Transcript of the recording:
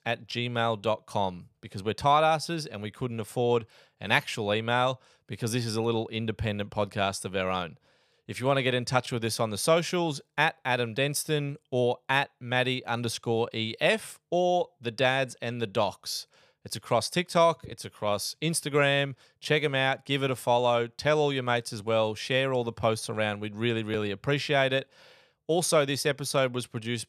at gmail.com because we're tight asses and we couldn't afford an actual email because this is a little independent podcast of our own. If you want to get in touch with us on the socials at adam denston or at Maddie underscore EF or the dads and the docs. It's across TikTok, it's across Instagram, check them out, give it a follow, tell all your mates as well, share all the posts around. We'd really really appreciate it. Also, this episode was